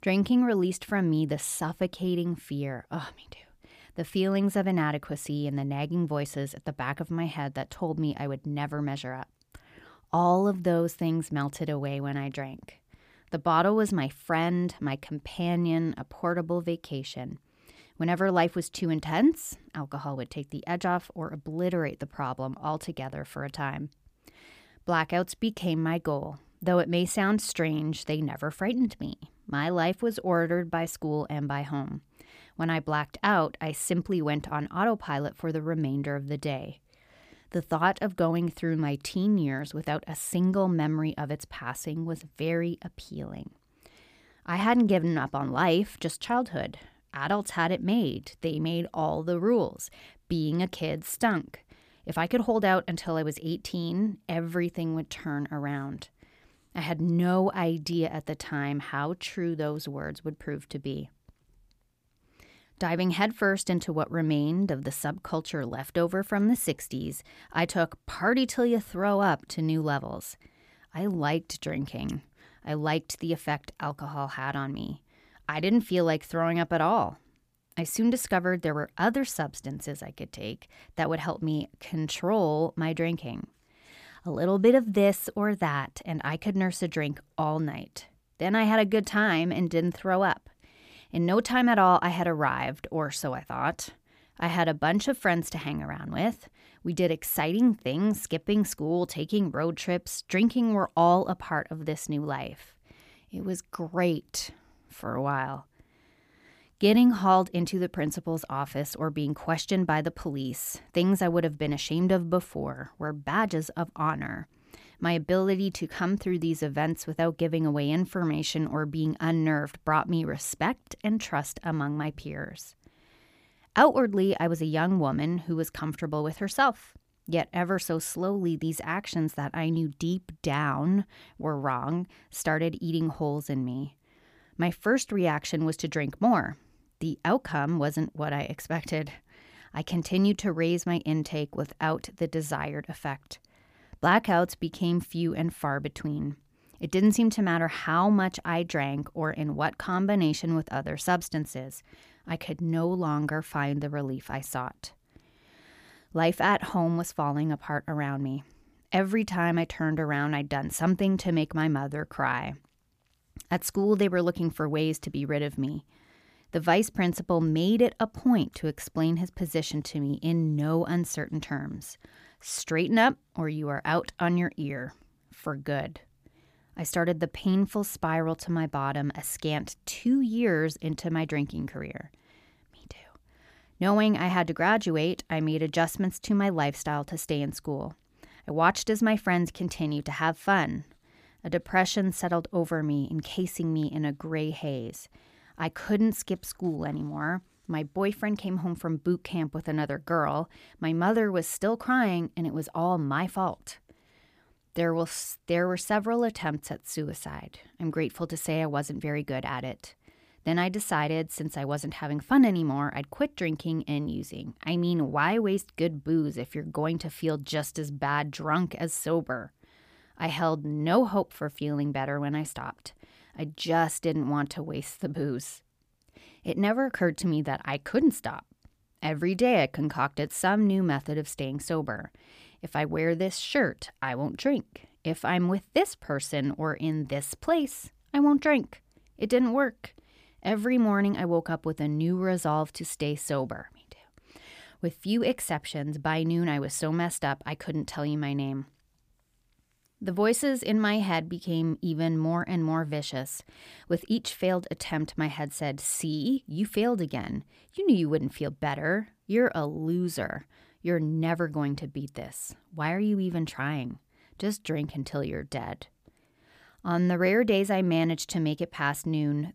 drinking released from me the suffocating fear oh me too. the feelings of inadequacy and the nagging voices at the back of my head that told me i would never measure up all of those things melted away when i drank the bottle was my friend my companion a portable vacation Whenever life was too intense, alcohol would take the edge off or obliterate the problem altogether for a time. Blackouts became my goal. Though it may sound strange, they never frightened me. My life was ordered by school and by home. When I blacked out, I simply went on autopilot for the remainder of the day. The thought of going through my teen years without a single memory of its passing was very appealing. I hadn't given up on life, just childhood. Adults had it made. They made all the rules. Being a kid stunk. If I could hold out until I was 18, everything would turn around. I had no idea at the time how true those words would prove to be. Diving headfirst into what remained of the subculture leftover from the 60s, I took party till you throw up to new levels. I liked drinking, I liked the effect alcohol had on me. I didn't feel like throwing up at all. I soon discovered there were other substances I could take that would help me control my drinking. A little bit of this or that, and I could nurse a drink all night. Then I had a good time and didn't throw up. In no time at all, I had arrived, or so I thought. I had a bunch of friends to hang around with. We did exciting things, skipping school, taking road trips, drinking were all a part of this new life. It was great. For a while, getting hauled into the principal's office or being questioned by the police, things I would have been ashamed of before, were badges of honor. My ability to come through these events without giving away information or being unnerved brought me respect and trust among my peers. Outwardly, I was a young woman who was comfortable with herself, yet, ever so slowly, these actions that I knew deep down were wrong started eating holes in me. My first reaction was to drink more. The outcome wasn't what I expected. I continued to raise my intake without the desired effect. Blackouts became few and far between. It didn't seem to matter how much I drank or in what combination with other substances, I could no longer find the relief I sought. Life at home was falling apart around me. Every time I turned around, I'd done something to make my mother cry. At school, they were looking for ways to be rid of me. The vice principal made it a point to explain his position to me in no uncertain terms. Straighten up or you are out on your ear. For good. I started the painful spiral to my bottom a scant two years into my drinking career. Me too. Knowing I had to graduate, I made adjustments to my lifestyle to stay in school. I watched as my friends continued to have fun. A depression settled over me, encasing me in a gray haze. I couldn't skip school anymore. My boyfriend came home from boot camp with another girl. My mother was still crying, and it was all my fault. There, was, there were several attempts at suicide. I'm grateful to say I wasn't very good at it. Then I decided, since I wasn't having fun anymore, I'd quit drinking and using. I mean, why waste good booze if you're going to feel just as bad drunk as sober? I held no hope for feeling better when I stopped. I just didn't want to waste the booze. It never occurred to me that I couldn't stop. Every day I concocted some new method of staying sober. If I wear this shirt, I won't drink. If I'm with this person or in this place, I won't drink. It didn't work. Every morning I woke up with a new resolve to stay sober, too. With few exceptions, by noon I was so messed up, I couldn't tell you my name the voices in my head became even more and more vicious with each failed attempt my head said see you failed again you knew you wouldn't feel better you're a loser you're never going to beat this why are you even trying just drink until you're dead. on the rare days i managed to make it past noon